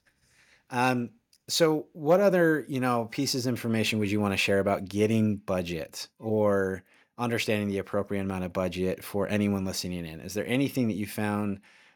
um, so what other you know pieces of information would you want to share about getting budget or understanding the appropriate amount of budget for anyone listening in is there anything that you found